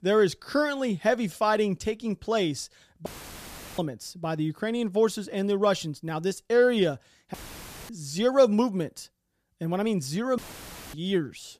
there is currently heavy fighting taking place by elements by the Ukrainian forces and the Russians. Now this area has zero movement. And what I mean zero years.